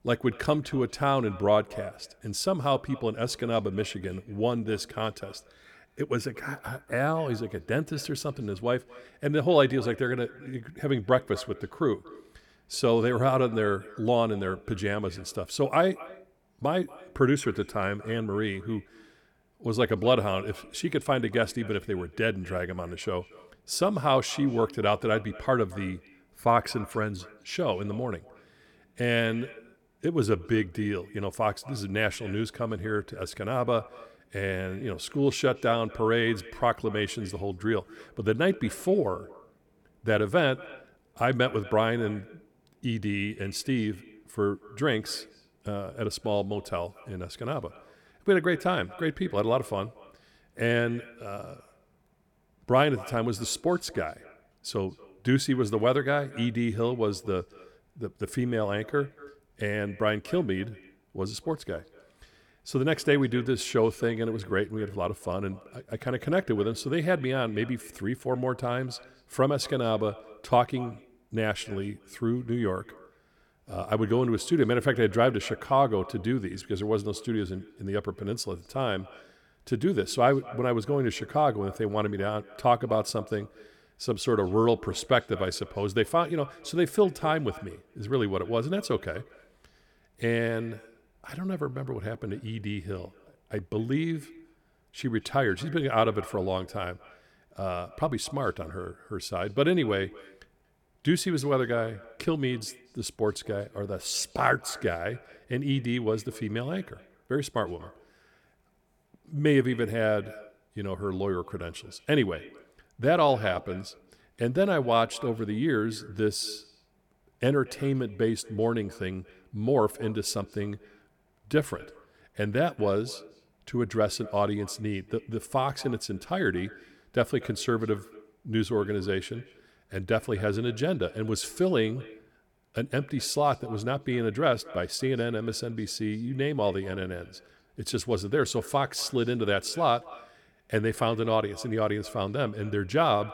like, would come to a town and broadcast. And somehow, people in Escanaba, Michigan, won this contest. It was like Al; he's like a dentist or something. And his wife, and the whole idea was like they're gonna having breakfast with the crew. So they were out on their lawn in their pajamas and stuff. So I, my producer at the time, Anne Marie, who was like a bloodhound, if she could find a guest even if they were dead and drag him on the show, somehow she worked it out that I'd be part of the Fox and Friends show in the morning. And it was a big deal. You know, Fox, this is national news coming here to Escanaba and, you know, school shutdown, parades, proclamations, the whole drill. But the night before that event, I met with Brian and E. D and Steve for drinks. Uh, at a small motel in escanaba we had a great time great people had a lot of fun and uh, brian at the time was the sports guy so Ducey was the weather guy ed hill was the, the the female anchor and brian kilmeade was a sports guy so the next day we do this show thing and it was great and we had a lot of fun and i, I kind of connected with them so they had me on maybe three four more times from escanaba talking nationally through new york uh, i would go into a studio matter of fact i'd drive to chicago to do these because there was no studios in, in the upper peninsula at the time to do this so i w- when i was going to chicago and if they wanted me to out- talk about something some sort of rural perspective i suppose they found you know so they filled time with me is really what it was and that's okay and i don't ever remember what happened to ed hill i believe she retired she's been out of it for a long time uh, probably smart on her her side but anyway Ducey was the weather guy, Kilmeade's the sports guy or the sports guy, and ED was the female anchor, very smart woman. May have even had, you know, her lawyer credentials. Anyway, that all happens and then I watched over the years this entertainment-based morning thing morph into something different. And that was to address an audience need. The, the Fox in its entirety, definitely conservative news organization, and definitely has an agenda and was filling an empty slot that was not being addressed by CNN, MSNBC, you name all the NNNs. It just wasn't there. So Fox slid into that slot and they found an audience and the audience found them. And their job